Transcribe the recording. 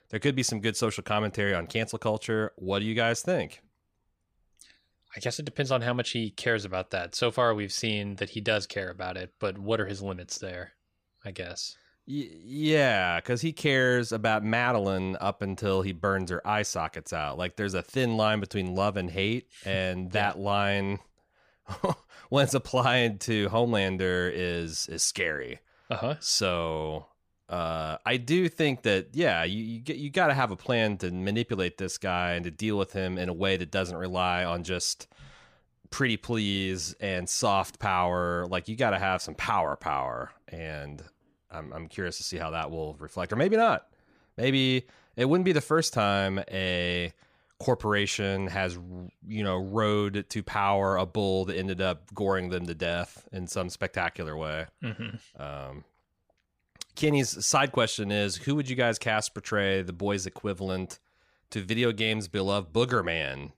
There could be some good social commentary on cancel culture. What do you guys think? I guess it depends on how much he cares about that. So far, we've seen that he does care about it, but what are his limits there? I guess. Y- yeah, because he cares about Madeline up until he burns her eye sockets out. Like there's a thin line between love and hate, and that line, when it's applied to Homelander, is, is scary. Uh huh. So. Uh, I do think that yeah, you you, you got to have a plan to manipulate this guy and to deal with him in a way that doesn't rely on just pretty please and soft power. Like you got to have some power, power. And I'm, I'm curious to see how that will reflect, or maybe not. Maybe it wouldn't be the first time a corporation has you know rode to power a bull that ended up goring them to death in some spectacular way. Mm-hmm. Um. Kenny's side question is Who would you guys cast portray the boy's equivalent to video games beloved Boogerman?